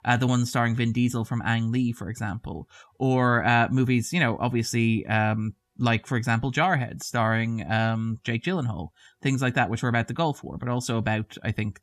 Uh, the one starring Vin Diesel from Ang Lee, for example. Or uh, movies, you know, obviously... Um, like, for example, Jarhead, starring um, Jake Gyllenhaal, things like that, which were about the Gulf War, but also about, I think,